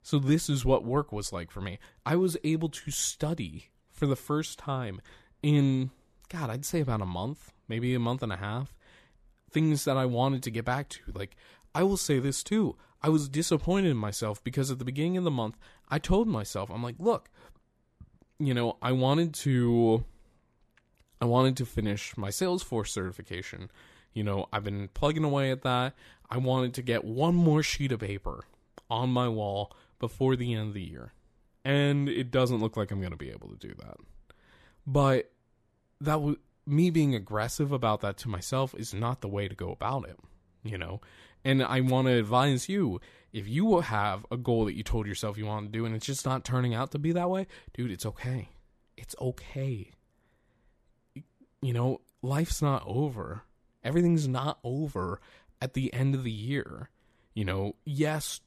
So this is what work was like for me. I was able to study for the first time in, God, I'd say about a month, maybe a month and a half, things that I wanted to get back to. Like, I will say this too. I was disappointed in myself because at the beginning of the month, I told myself, I'm like, look, you know, I wanted to I wanted to finish my Salesforce certification. You know, I've been plugging away at that. I wanted to get one more sheet of paper on my wall before the end of the year. And it doesn't look like I'm going to be able to do that. But that w- me being aggressive about that to myself is not the way to go about it you know and i want to advise you if you have a goal that you told yourself you want to do and it's just not turning out to be that way dude it's okay it's okay you know life's not over everything's not over at the end of the year you know yes